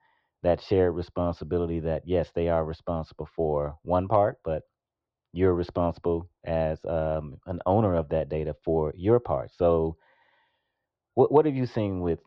that shared responsibility that yes, they are responsible for one part, but you're responsible as um, an owner of that data for your part. So, what what have you seen with